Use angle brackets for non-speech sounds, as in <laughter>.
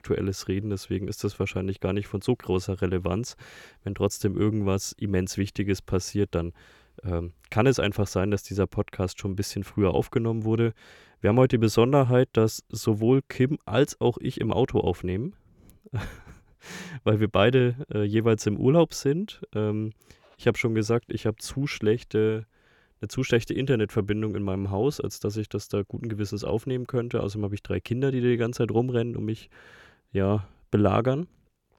reden, deswegen ist das wahrscheinlich gar nicht von so großer Relevanz. Wenn trotzdem irgendwas immens Wichtiges passiert, dann. Ähm, kann es einfach sein, dass dieser Podcast schon ein bisschen früher aufgenommen wurde? Wir haben heute die Besonderheit, dass sowohl Kim als auch ich im Auto aufnehmen, <laughs> weil wir beide äh, jeweils im Urlaub sind. Ähm, ich habe schon gesagt, ich habe eine zu schlechte Internetverbindung in meinem Haus, als dass ich das da guten Gewissens aufnehmen könnte. Außerdem habe ich drei Kinder, die da die ganze Zeit rumrennen und mich ja, belagern.